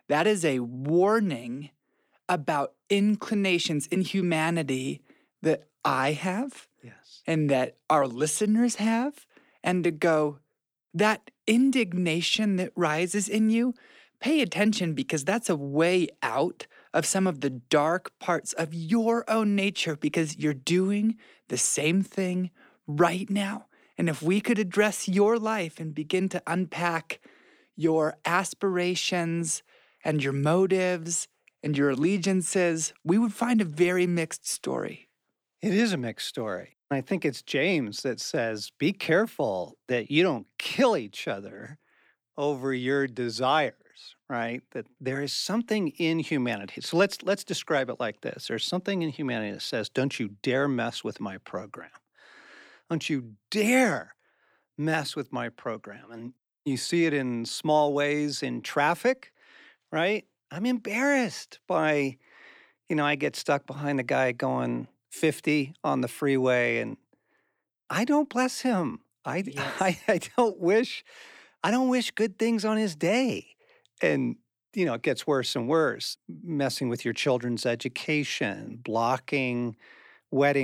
That is a warning about inclinations in humanity that I have yes. and that our listeners have, and to go that indignation that rises in you pay attention because that's a way out of some of the dark parts of your own nature because you're doing the same thing right now and if we could address your life and begin to unpack your aspirations and your motives and your allegiances we would find a very mixed story it is a mixed story and i think it's james that says be careful that you don't kill each other over your desires right that there is something in humanity. So let's let's describe it like this. There's something in humanity that says don't you dare mess with my program. Don't you dare mess with my program. And you see it in small ways in traffic, right? I'm embarrassed by you know I get stuck behind the guy going 50 on the freeway and I don't bless him. I yes. I, I don't wish I don't wish good things on his day. And, you know, it gets worse and worse. Messing with your children's education, blocking